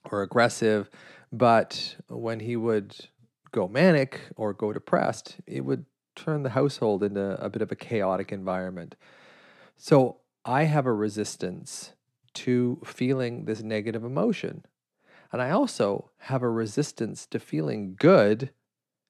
Or aggressive, but when he would go manic or go depressed, it would turn the household into a bit of a chaotic environment. So I have a resistance to feeling this negative emotion. And I also have a resistance to feeling good